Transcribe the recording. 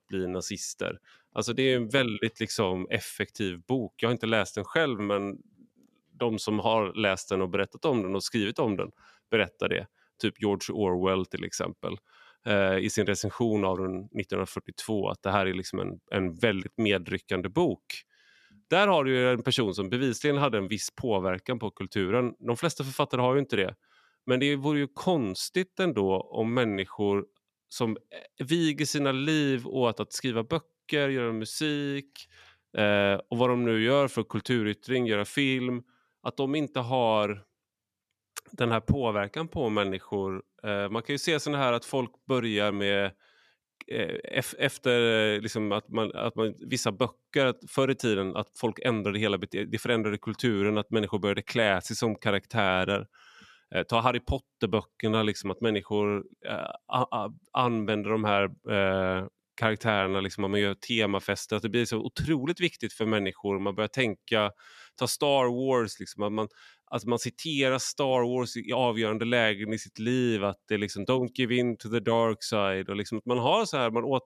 bli nazister. Alltså, det är en väldigt liksom, effektiv bok. Jag har inte läst den själv men de som har läst den och berättat om den och skrivit om den berättar det typ George Orwell, till exempel, eh, i sin recension av den 1942 att det här är liksom en, en väldigt medryckande bok. Där har du ju en person som bevisligen hade en viss påverkan på kulturen. De flesta författare har ju inte det, men det vore ju konstigt ändå om människor som viger sina liv åt att skriva böcker, göra musik eh, och vad de nu gör för kulturyttring, göra film, att de inte har den här påverkan på människor. Man kan ju se sånt här att folk börjar med... Efter liksom att, man, att man, vissa böcker att förr i tiden, att folk ändrade hela beteendet. Det förändrade kulturen, att människor började klä sig som karaktärer. Ta Harry Potter-böckerna, liksom, att människor använder de här karaktärerna. Liksom, att man gör temafester, att det blir så otroligt viktigt för människor. Man börjar tänka, ta Star Wars. Liksom, att man att man citerar Star Wars i avgörande lägen i sitt liv. Att det är liksom “Don’t give in to the dark side”. och liksom, Att Man har så här, man